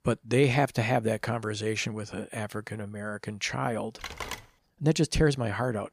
but they have to have that conversation with an african american child and that just tears my heart